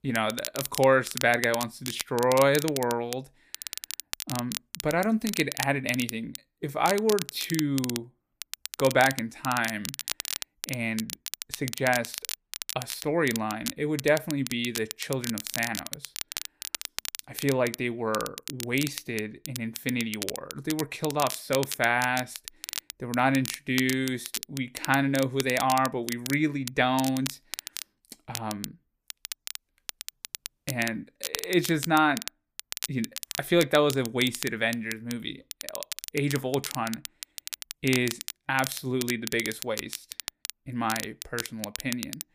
you know, of course, the bad guy wants to destroy the world. Um, but I don't think it added anything. If I were to go back in time and suggest a storyline, it would definitely be the children of Thanos. I feel like they were wasted in Infinity War. They were killed off so fast, they were not introduced. We kind of know who they are, but we really don't. Um, and it's just not. You know, i feel like that was a wasted avengers movie age of ultron is absolutely the biggest waste in my personal opinion